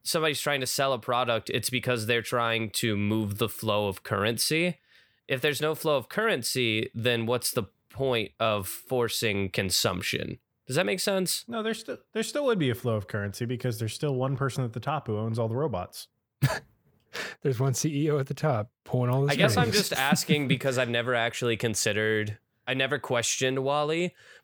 somebody's trying to sell a product, it's because they're trying to move the flow of currency. If there's no flow of currency, then what's the point of forcing consumption? Does that make sense? No, there's still there still would be a flow of currency because there's still one person at the top who owns all the robots. there's one CEO at the top pulling all the I guess crazy. I'm just asking because I've never actually considered I never questioned Wally,